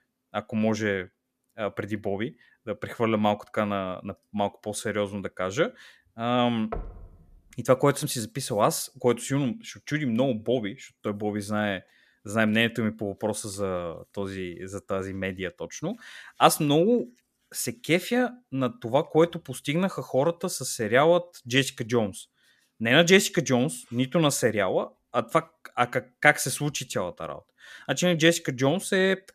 ако може, а, преди Боби, да прехвърля малко така на, на малко по-сериозно да кажа. Ам, и това, което съм си записал аз, което сигурно ще очуди много Боби, защото той Боби знае, знае мнението ми по въпроса за, този, за тази медия точно. Аз много се кефя на това, което постигнаха хората с сериалът Джесика Джонс. Не на Джесика Джонс, нито на сериала, а това а как, как, се случи цялата работа. Значи на Джесика Джонс е